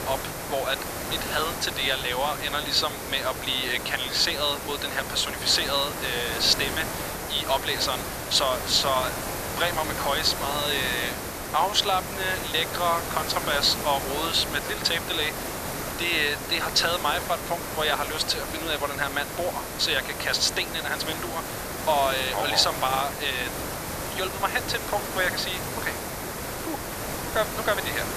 op, hvor at mit had til det, jeg laver, ender ligesom med at blive kanaliseret mod den her personificerede øh, stemme i oplæseren. Så, så Bremer med Køjs meget øh, afslappende, lækre, kontrabas og rådes med et lille delay, det, det har taget mig fra et punkt, hvor jeg har lyst til at finde ud af, hvor den her mand bor, så jeg kan kaste sten ind af hans vinduer, og, øh, oh, og ligesom bare øh, hjulpet mig hen til et punkt, hvor jeg kan sige, okay, huh. Nu gør, nu gør vi det her.